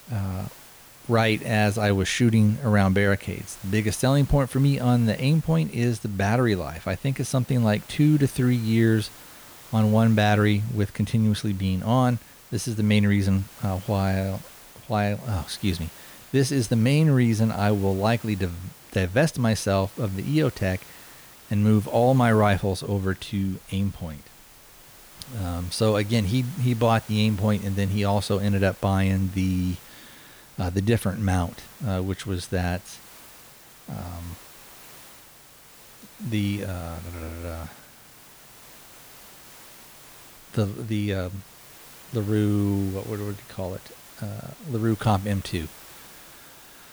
right as I was shooting around barricades the biggest selling point for me on the aim point is the battery life I think it's something like two to three years on one battery with continuously being on this is the main reason uh, why why oh, excuse me this is the main reason I will likely div- divest myself of the eOtech and move all my rifles over to aim point um, so again he he bought the aim point and then he also ended up buying the uh, the different mount, uh, which was that um, the, uh, da, da, da, da, the the the um, LaRue, what would what you call it? Uh, LaRue Comp M2.